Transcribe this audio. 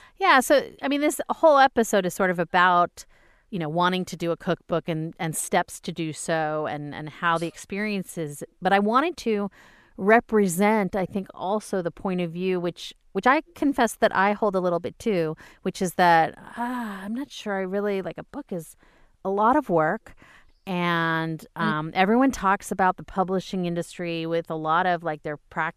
yeah so i mean this whole episode is sort of about you know wanting to do a cookbook and and steps to do so and and how the experiences but i wanted to represent I think also the point of view which which I confess that I hold a little bit too which is that uh, I'm not sure I really like a book is a lot of work and um mm-hmm. everyone talks about the publishing industry with a lot of like they're